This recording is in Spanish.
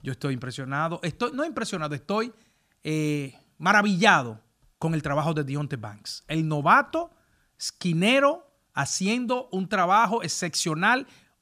yo estoy impresionado. Estoy, no impresionado, estoy eh, maravillado con el trabajo de Deontay Banks, el novato esquinero haciendo un trabajo excepcional